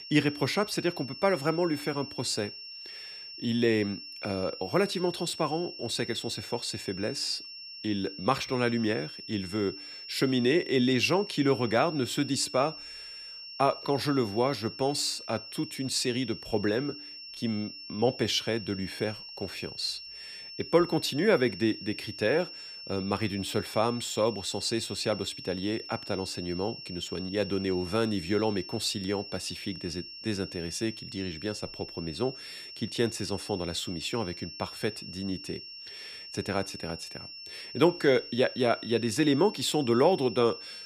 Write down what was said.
Irréprochable, c'est-à-dire qu'on ne peut pas vraiment lui faire un procès. Il est euh, relativement transparent, on sait quelles sont ses forces, ses faiblesses. Il marche dans la lumière, il veut cheminer et les gens qui le regardent ne se disent pas... À, quand je le vois, je pense à toute une série de problèmes qui m'empêcheraient de lui faire confiance. Et Paul continue avec des, des critères euh, mari d'une seule femme, sobre, sensé, sociable, hospitalier, apte à l'enseignement, qui ne soit ni adonné au vin ni violent, mais conciliant, pacifique, dés- désintéressé, qu'il dirige bien sa propre maison, qu'il tienne ses enfants dans la soumission avec une parfaite dignité etc. Et, et, et donc il euh, y, a, y, a, y a des éléments qui sont de l'ordre d'un,